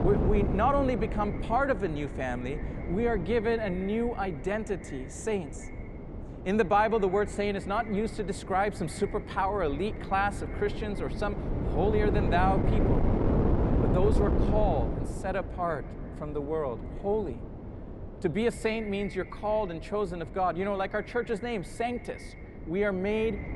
We, we not only become part of a new family, we are given a new identity, saints. In the Bible, the word saint is not used to describe some superpower elite class of Christians or some holier than thou people, but those who are called and set apart from the world, holy. To be a saint means you're called and chosen of God. You know, like our church's name, sanctus. We are made